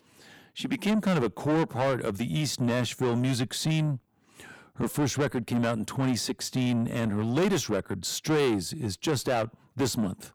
She became kind of a core part of the East Nashville music scene her first record came out in 2016 and her latest record strays is just out this month.